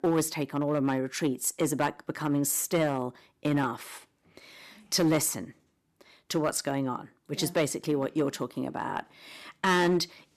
always take on all of my retreats is about becoming still enough to listen to what's going on which yeah. is basically what you're talking about. And